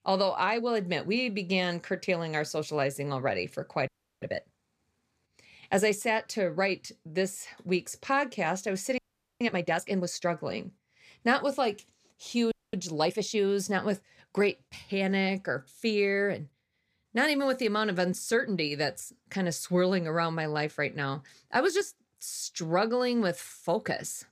although i will admit we began curtailing our socializing already for quite a bit as i sat to write this week's podcast i was sitting at my desk and was struggling not with like huge life issues not with great panic or fear and not even with the amount of uncertainty that's kind of swirling around my life right now i was just Struggling with focus.